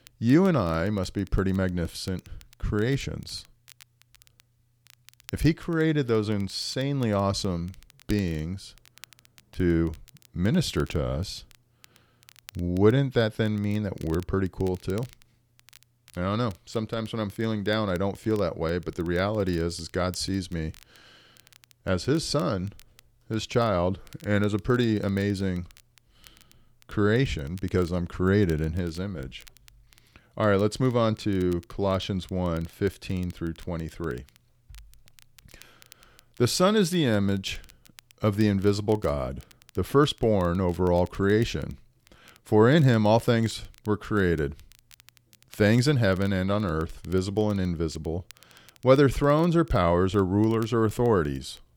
You and I must be pretty magnificent creations. If He created those insanely awesome beings. To minister to us, wouldn't that then mean that we're pretty cool too? I don't know. Sometimes when I'm feeling down, I don't feel that way. But the reality is, is God sees me as His son, His child, and as a pretty amazing creation because I'm created in His image. All right, let's move on to Colossians one fifteen through twenty three. The son is the image. Of the invisible God, the firstborn over all creation. For in him all things were created things in heaven and on earth, visible and invisible, whether thrones or powers or rulers or authorities,